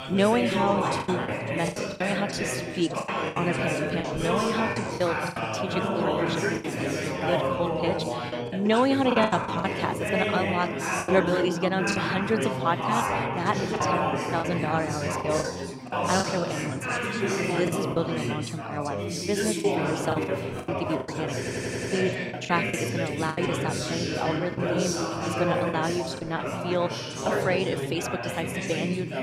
Knowing how to message, knowing how to speak on a pan- panel, knowing how to build a strategic partnership with someone with a good cold pitch, knowing how to get on a podcast that's going to unlock your ability to get onto hundreds of podcasts. That is a $10,000 an hour skill. I don't care what anyone says. This is building a long term ROI for your business, for yourself. It's gonna give you organic leads, traffic. It's gonna allow you to stop playing the algorithm game. It's gonna allow you to not feel afraid if Facebook decides to ban you